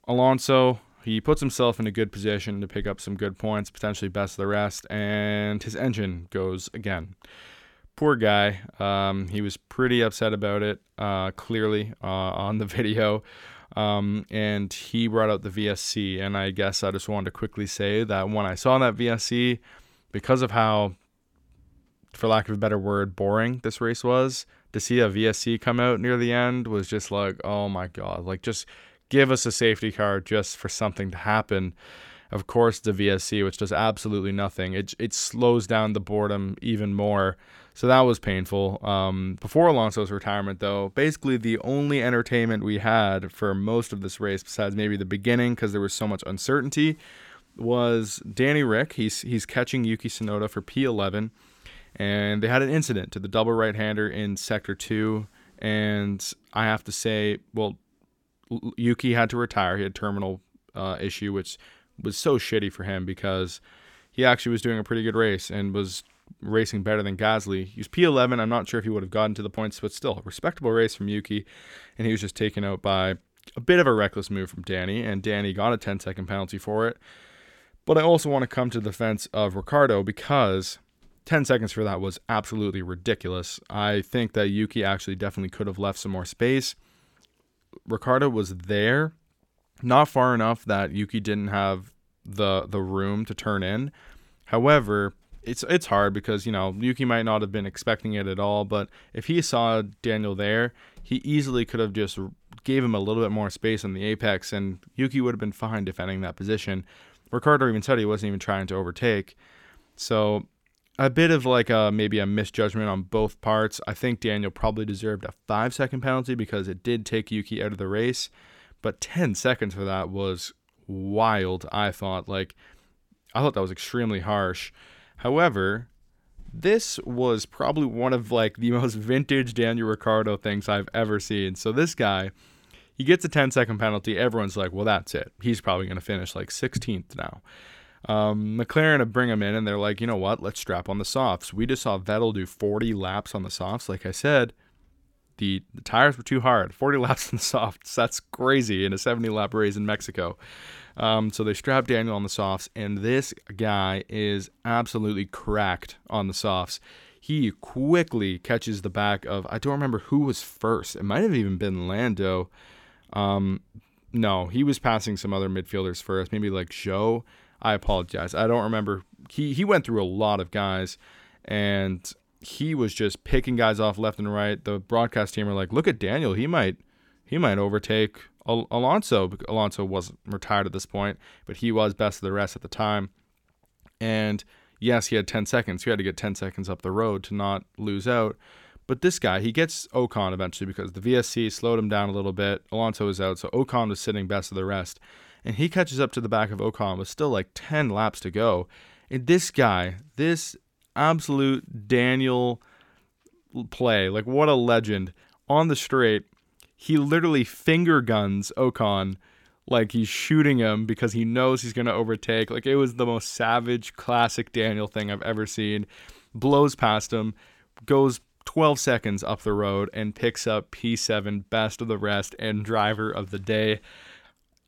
Alonso. He puts himself in a good position to pick up some good points, potentially best of the rest, and his engine goes again. Poor guy. Um, he was pretty upset about it, uh, clearly, uh, on the video. Um, and he brought out the VSC. And I guess I just wanted to quickly say that when I saw that VSC, because of how, for lack of a better word, boring this race was, to see a VSC come out near the end was just like, oh, my God. Like, just... Give us a safety car just for something to happen. Of course, the VSC, which does absolutely nothing. It, it slows down the boredom even more. So that was painful. Um, before Alonso's retirement, though, basically the only entertainment we had for most of this race, besides maybe the beginning because there was so much uncertainty, was Danny Rick. He's, he's catching Yuki Tsunoda for P11. And they had an incident to the double right-hander in Sector 2. And I have to say, well... Yuki had to retire. he had a terminal uh, issue which was so shitty for him because he actually was doing a pretty good race and was racing better than Gasly. He was P11. I'm not sure if he would have gotten to the points, but still a respectable race from Yuki and he was just taken out by a bit of a reckless move from Danny and Danny got a 10 second penalty for it. But I also want to come to the defense of Ricardo because 10 seconds for that was absolutely ridiculous. I think that Yuki actually definitely could have left some more space. Ricardo was there not far enough that Yuki didn't have the the room to turn in. However, it's it's hard because, you know, Yuki might not have been expecting it at all, but if he saw Daniel there, he easily could have just gave him a little bit more space on the apex and Yuki would have been fine defending that position. Ricardo even said he wasn't even trying to overtake. So a bit of like a maybe a misjudgment on both parts. I think Daniel probably deserved a 5-second penalty because it did take Yuki out of the race, but 10 seconds for that was wild. I thought like I thought that was extremely harsh. However, this was probably one of like the most vintage Daniel Ricardo things I've ever seen. So this guy, he gets a 10-second penalty. Everyone's like, "Well, that's it. He's probably going to finish like 16th now." Um, McLaren to bring them in and they're like, you know what? Let's strap on the softs. We just saw Vettel do 40 laps on the softs. Like I said, the, the tires were too hard, 40 laps in the softs. That's crazy in a 70 lap race in Mexico. Um, so they strapped Daniel on the softs and this guy is absolutely cracked on the softs. He quickly catches the back of, I don't remember who was first. It might've even been Lando. Um, no, he was passing some other midfielders first. Maybe like Joe. I apologize. I don't remember. He he went through a lot of guys, and he was just picking guys off left and right. The broadcast team were like, "Look at Daniel. He might he might overtake Al- Alonso." Alonso wasn't retired at this point, but he was best of the rest at the time. And yes, he had ten seconds. He had to get ten seconds up the road to not lose out. But this guy, he gets Ocon eventually because the VSC slowed him down a little bit. Alonso was out, so Ocon was sitting best of the rest. And he catches up to the back of Ocon with still like 10 laps to go. And this guy, this absolute Daniel play, like what a legend on the straight, he literally finger guns Ocon like he's shooting him because he knows he's going to overtake. Like it was the most savage classic Daniel thing I've ever seen. Blows past him, goes 12 seconds up the road, and picks up P7, best of the rest and driver of the day.